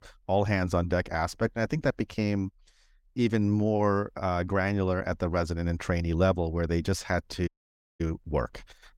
all hands on deck aspect and I think that became even more uh, granular at the resident and trainee level where they just had to work